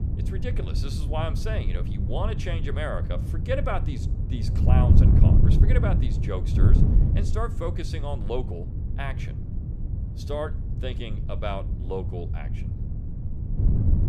it's ridiculous. This is why I'm saying, you know, if you want to change America, forget about these, these clowns in Congress. Forget about these jokesters and start focusing on local action. Start thinking about local action.